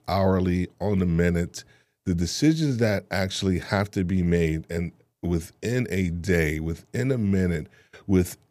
hourly, on the minute the decisions that actually have to be made and within a day within a minute